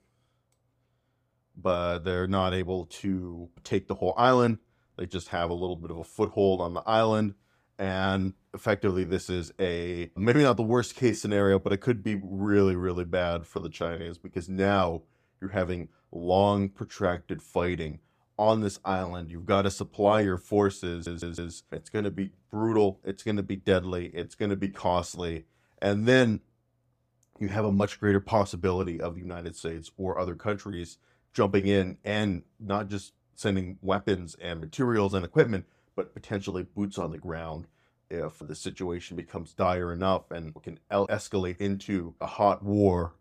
but they're not able to take the whole island they just have a little bit of a foothold on the island and Effectively, this is a maybe not the worst case scenario, but it could be really, really bad for the Chinese because now you're having long protracted fighting on this island. You've got to supply your forces. It's going to be brutal. It's going to be deadly. It's going to be costly. And then you have a much greater possibility of the United States or other countries jumping in and not just sending weapons and materials and equipment, but potentially boots on the ground. If the situation becomes dire enough and can escalate into a hot war